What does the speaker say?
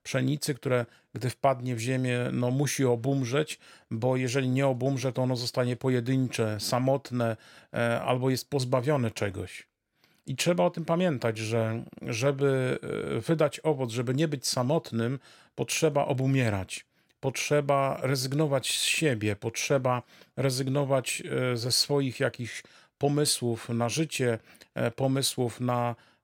pszenicy, które gdy wpadnie w ziemię, no musi obumrzeć, bo jeżeli nie obumrze, to ono zostanie pojedyncze, samotne albo jest pozbawione czegoś. I trzeba o tym pamiętać, że żeby wydać owoc, żeby nie być samotnym, potrzeba obumierać, potrzeba rezygnować z siebie, potrzeba rezygnować ze swoich jakichś pomysłów na życie pomysłów na,